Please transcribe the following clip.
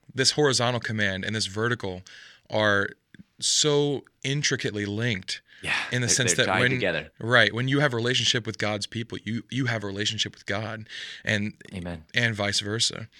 this horizontal command and this vertical are so intricately linked yeah, in the they, sense that when together. right when you have a relationship with God's people you you have a relationship with God and Amen. and vice versa